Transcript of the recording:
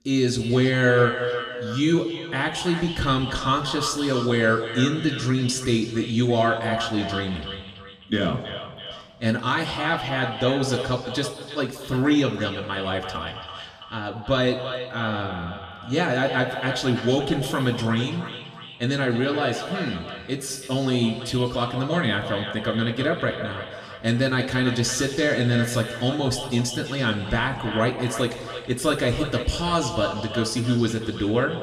is where you actually become consciously aware in the dream state that you are actually dreaming. Yeah. And I have had those a couple just like three of them in my lifetime. Uh, but um yeah, I, I've actually woken from a dream and then I realized, hmm, it's only two o'clock in the morning. I don't think I'm gonna get up right now. And then I kind of just sit there and then it's like almost instantly I'm back right. It's like it's like I hit the pause button to go see who was at the door